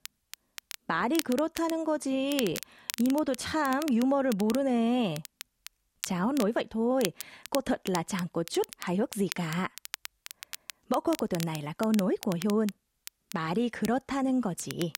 말이 그렇다는 거지. 이모도 참 유머를 모르네. nói vậy thôi. Cô thật là chẳng có chút hài hước gì cả. Bố câu của tuần này là câu nối của Hyun. 말이 그렇다는 거지.